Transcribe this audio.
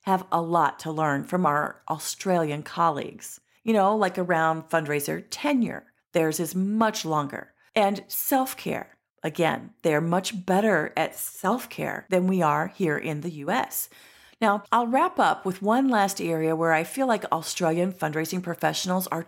have a lot to learn from our Australian colleagues. You know, like around fundraiser tenure, theirs is much longer. And self care. Again, they're much better at self care than we are here in the US. Now, I'll wrap up with one last area where I feel like Australian fundraising professionals are